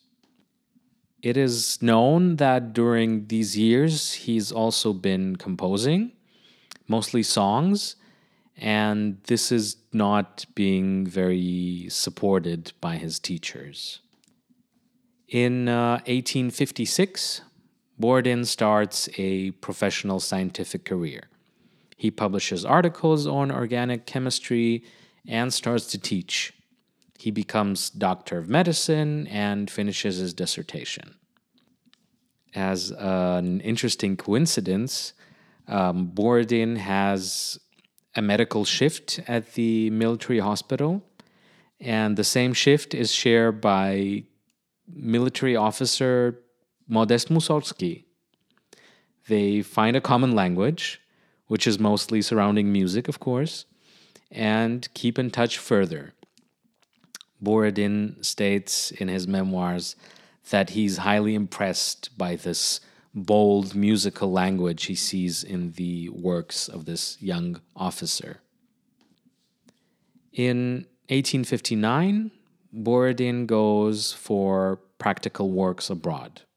It is known that during these years he's also been composing mostly songs and this is not being very supported by his teachers in uh, 1856 Bordin starts a professional scientific career he publishes articles on organic chemistry and starts to teach he becomes doctor of medicine and finishes his dissertation as uh, an interesting coincidence um Borden has a medical shift at the military hospital and the same shift is shared by military officer modest musolsky they find a common language which is mostly surrounding music of course and keep in touch further borodin states in his memoirs that he's highly impressed by this Bold musical language he sees in the works of this young officer. In 1859, Borodin goes for practical works abroad.